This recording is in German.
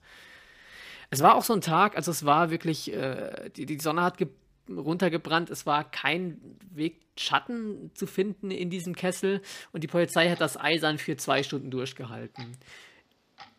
Es war auch so ein Tag, also es war wirklich, äh, die, die Sonne hat ge- runtergebrannt. Es war kein Weg Schatten zu finden in diesem Kessel und die Polizei hat das Eisern für zwei Stunden durchgehalten.